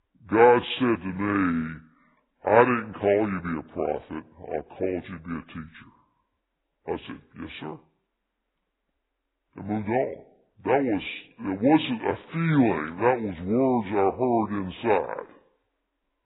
God said to me, I didn't call you to be a prophet, I called you to be a teacher. I said, Yes, sir. And moved on. That was it wasn't a feeling. That was words I heard inside.